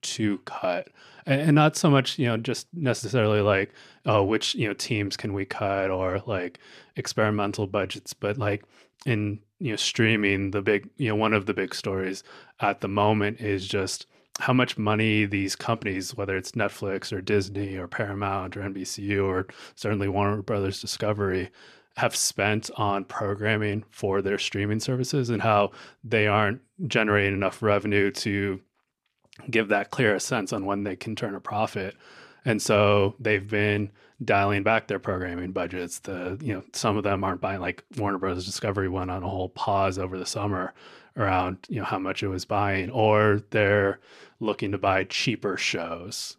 to cut? And, and not so much, you know, just necessarily like, oh, uh, which, you know, teams can we cut or like experimental budgets, but like in, you know, streaming, the big, you know, one of the big stories at the moment is just how much money these companies, whether it's Netflix or Disney or Paramount or NBCU or certainly Warner Brothers Discovery, have spent on programming for their streaming services and how they aren't generating enough revenue to give that clear a sense on when they can turn a profit. And so they've been dialing back their programming budgets. The, you know, some of them aren't buying like Warner Bros Discovery went on a whole pause over the summer around, you know, how much it was buying or they're looking to buy cheaper shows.